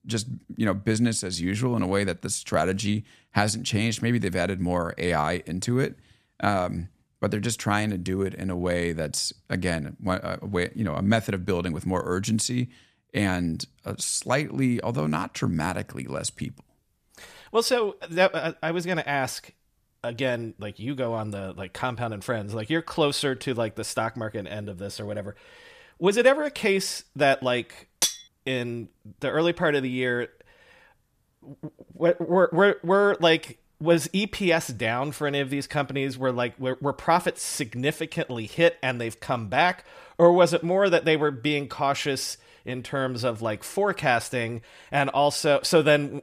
just you know business as usual in a way that the strategy hasn't changed. Maybe they've added more AI into it, um, but they're just trying to do it in a way that's again, a way, you know, a method of building with more urgency and a slightly, although not dramatically, less people. Well, so that, I was going to ask again, like you go on the like compound and friends, like you're closer to like the stock market end of this or whatever. Was it ever a case that like? In the early part of the year, we're, we're, were like, was EPS down for any of these companies? Were like, we're, were profits significantly hit and they've come back? Or was it more that they were being cautious in terms of like forecasting? And also, so then